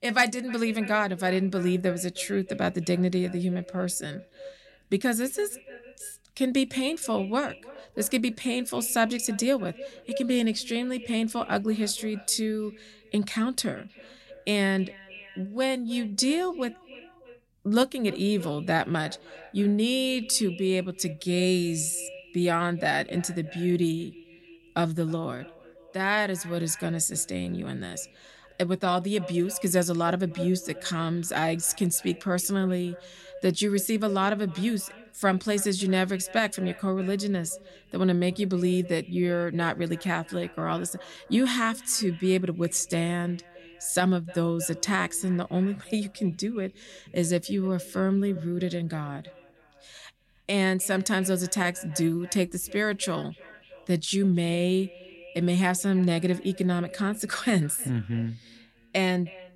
if i didn't believe in god if i didn't believe there was a truth about the dignity of the human person because this is can be painful work this can be painful subject to deal with it can be an extremely painful ugly history to encounter and when you deal with looking at evil that much you need to be able to gaze beyond that into the beauty of the lord that is what is going to sustain you in this with all the abuse because there's a lot of abuse that comes i can speak personally that you receive a lot of abuse from places you never expect from your co-religionists that want to make you believe that you're not really catholic or all this you have to be able to withstand some of those attacks and the only way you can do it is if you are firmly rooted in god and sometimes those attacks do take the spiritual that you may it may have some negative economic consequence mm-hmm. and